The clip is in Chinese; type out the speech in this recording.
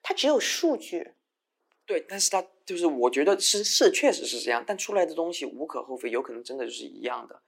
它只有数据。对，但是它就是，我觉得是是,是，确实是这样。但出来的东西无可厚非，有可能真的就是一样的